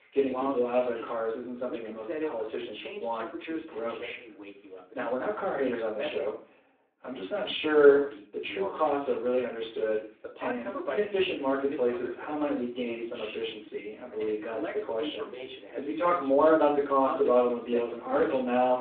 Getting people out of their cars isn't something that most politicians want to broach. Now, we're not car haters on the show. I'm just not sure the true costs are really understood. And in inefficient marketplaces, how might we gain some efficiency? I believe that's the question. As we talk more about the cost of automobiles, an article now